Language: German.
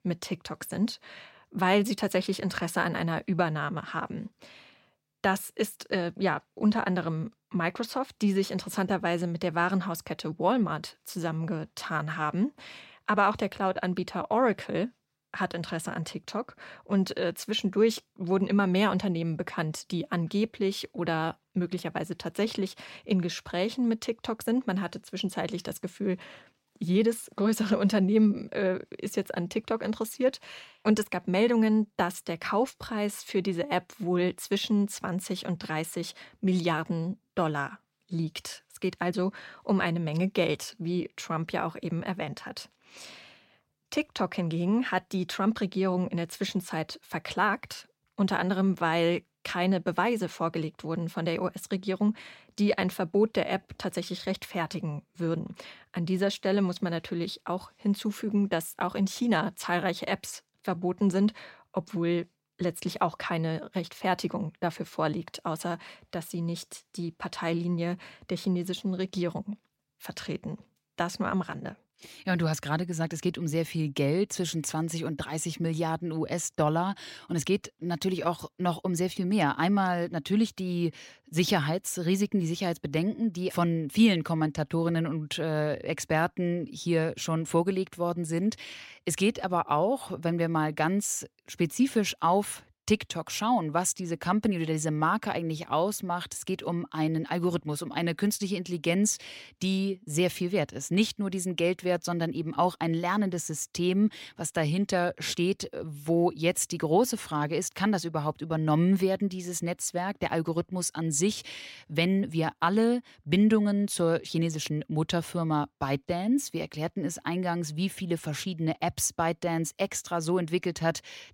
mit TikTok sind, weil sie tatsächlich Interesse an einer Übernahme haben. Das ist äh, ja unter anderem Microsoft, die sich interessanterweise mit der Warenhauskette Walmart zusammengetan haben. Aber auch der Cloud-Anbieter Oracle hat Interesse an TikTok und äh, zwischendurch wurden immer mehr Unternehmen bekannt, die angeblich oder möglicherweise tatsächlich in Gesprächen mit TikTok sind. Man hatte zwischenzeitlich das Gefühl, jedes größere Unternehmen äh, ist jetzt an TikTok interessiert. Und es gab Meldungen, dass der Kaufpreis für diese App wohl zwischen 20 und 30 Milliarden Dollar liegt. Es geht also um eine Menge Geld, wie Trump ja auch eben erwähnt hat. TikTok hingegen hat die Trump-Regierung in der Zwischenzeit verklagt. Unter anderem, weil keine Beweise vorgelegt wurden von der US-Regierung, die ein Verbot der App tatsächlich rechtfertigen würden. An dieser Stelle muss man natürlich auch hinzufügen, dass auch in China zahlreiche Apps verboten sind, obwohl letztlich auch keine Rechtfertigung dafür vorliegt, außer dass sie nicht die Parteilinie der chinesischen Regierung vertreten. Das nur am Rande. Ja, und du hast gerade gesagt, es geht um sehr viel Geld zwischen 20 und 30 Milliarden US-Dollar und es geht natürlich auch noch um sehr viel mehr. Einmal natürlich die Sicherheitsrisiken, die Sicherheitsbedenken, die von vielen Kommentatorinnen und äh, Experten hier schon vorgelegt worden sind. Es geht aber auch, wenn wir mal ganz spezifisch auf TikTok schauen, was diese Company oder diese Marke eigentlich ausmacht. Es geht um einen Algorithmus, um eine künstliche Intelligenz, die sehr viel wert ist. Nicht nur diesen Geldwert, sondern eben auch ein lernendes System, was dahinter steht, wo jetzt die große Frage ist, kann das überhaupt übernommen werden, dieses Netzwerk, der Algorithmus an sich, wenn wir alle Bindungen zur chinesischen Mutterfirma ByteDance, wir erklärten es eingangs, wie viele verschiedene Apps ByteDance extra so entwickelt hat,